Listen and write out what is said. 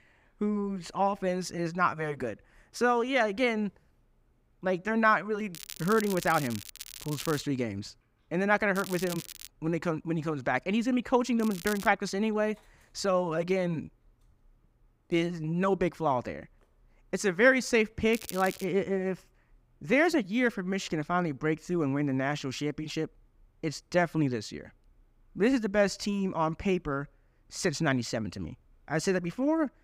whose offense is not very good. So, yeah, again, like they're not really hurting without him for those first three games. And they're not going to hurt with him when, they come, when he comes back. And he's going to be coaching them during practice anyway. So, again, there's no big flaw there. It's a very safe pick. Like, if there's a year for Michigan to finally break through and win the national championship, it's definitely this year. This is the best team on paper since '97 to me. I said that before,